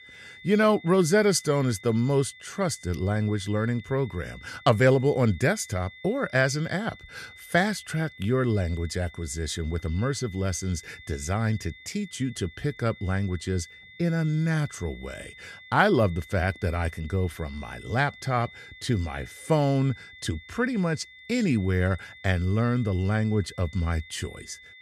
You know, Rosetta Stone is the most trusted language learning program available on desktop or as an app. Fast track your language acquisition with immersive lessons designed to teach you to pick up languages in a natural way. I love the fact that I can go from my laptop to my phone to pretty much. Anywhere and learn the language of my choice.